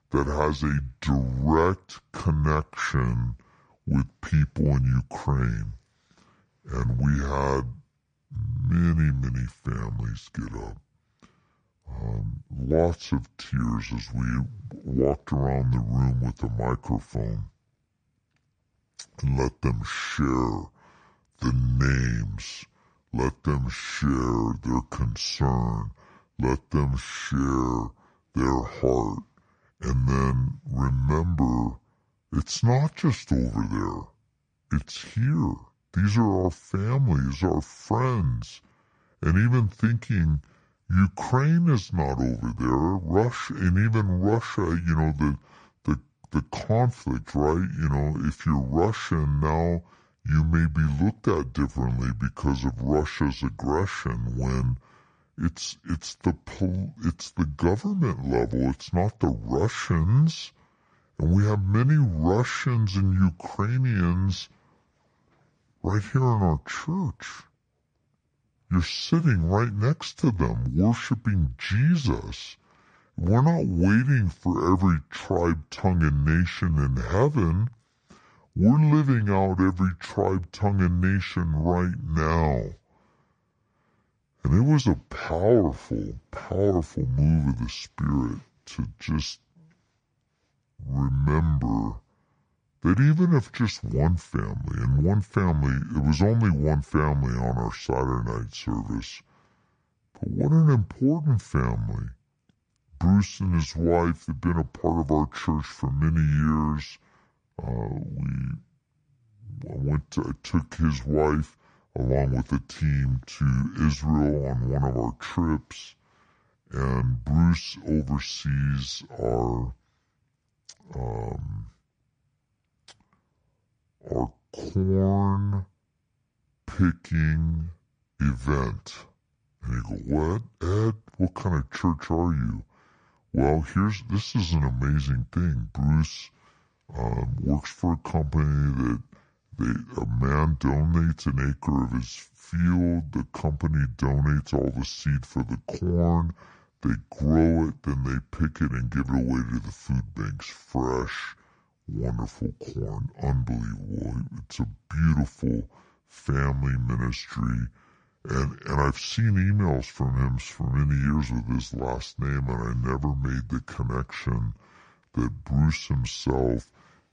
that has a direct connection with people in Ukraine? And we had many, many families get up, um, lots of tears as we walked around the room with a microphone and let them share the names, let them share their concern, let them share their heart. And then remember it's not just over there. It's here. These are our families, our friends. And even thinking Ukraine is not over there, Russia, and even Russia, you know, the, the, the conflict, right? You know, if you're Russian, now you may be looked at differently because of Russia's aggression when it's it's the it's the government level, it's not the Russians. And we have many Russians and Ukrainians right here in our church. You're sitting right next to them worshiping Jesus. We're not waiting for every tribe, tongue, and nation in heaven. We're living out every tribe, tongue, and nation right now. And it was a powerful, powerful move of the Spirit to just remember that even if just one family and one family—it was only one family—on our Saturday night service. But what an important family! Bruce and his wife had been a part of our church for many years. Uh, we went. To, I took his wife along with a team to Israel on one of our trips. And Bruce oversees our um, our corn picking event. and you go, "What, Ed, what kind of church are you?" well here's this is an amazing thing. Bruce um, works for a company that they a man donates an acre of his field. The company donates all the seed for the corn. They grow it, then they pick it and give it away to the food banks. Fresh, wonderful corn, unbelievable. It's a beautiful family ministry. And And I've seen emails from him for many years with his last name, and I never made the connection that Bruce himself